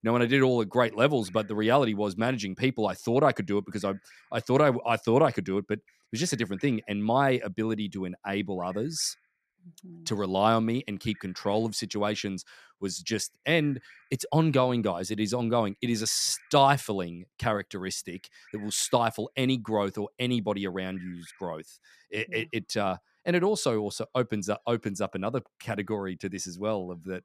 know, and I did it all the great levels, but the reality was managing people. I thought I could do it because I, I thought I, I thought I could do it, but it was just a different thing. And my ability to enable others mm-hmm. to rely on me and keep control of situations was just, and it's ongoing guys. It is ongoing. It is a stifling characteristic that will stifle any growth or anybody around you's growth. It, mm-hmm. it, uh, and it also also opens up, opens up another category to this as well of that